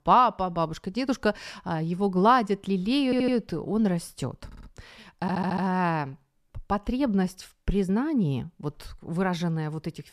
папа, бабушка, дедушка, его гладят, лелеют, он растет. Потребность в признании, вот выраженное вот этих